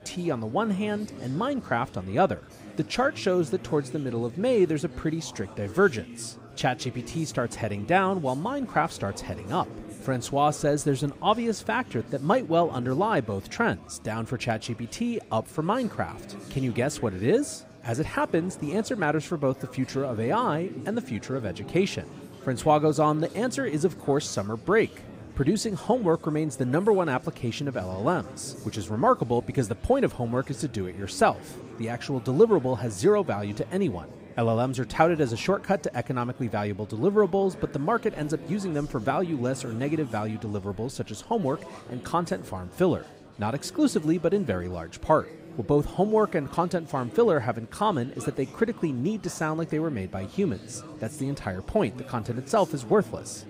on the one hand and Minecraft on the other. The chart shows that towards the middle of May, there's a pretty strict divergence. ChatGPT starts heading down while Minecraft starts heading up. Francois says there's an obvious factor that might well underlie both trends down for ChatGPT, up for Minecraft. Can you guess what it is? As it happens, the answer matters for both the future of AI and the future of education. Francois goes on, the answer is of course summer break. Producing homework remains the number one application of LLMs, which is remarkable because the point of homework is to do it yourself. The actual deliverable has zero value to anyone. LLMs are touted as a shortcut to economically valuable deliverables, but the market ends up using them for valueless or negative value deliverables such as homework and content farm filler. Not exclusively, but in very large part. What both homework and content farm filler have in common is that they critically need to sound like they were made by humans. That's the entire point. The content itself is worthless.